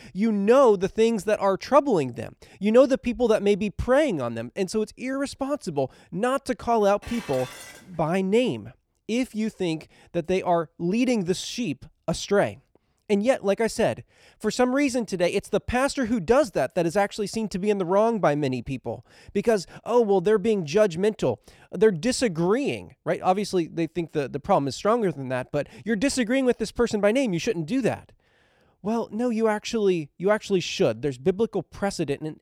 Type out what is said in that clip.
you know the things that are troubling them. You know the people that may be preying on them. And so it's irresponsible not to call out people by name if you think that they are leading the sheep astray. And yet, like I said, for some reason today, it's the pastor who does that that is actually seen to be in the wrong by many people. Because, oh, well, they're being judgmental. They're disagreeing, right? Obviously, they think the, the problem is stronger than that, but you're disagreeing with this person by name. You shouldn't do that. Well, no, you actually, you actually should. There's biblical precedent and,